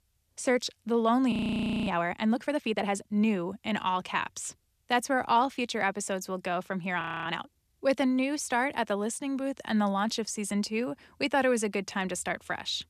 Search The Lonely Hour and look for the feed that has new in all caps. That's where all future episodes will go from here on out. With a new start at the listening booth and the launch of season two, we thought it was a good time to start fresh.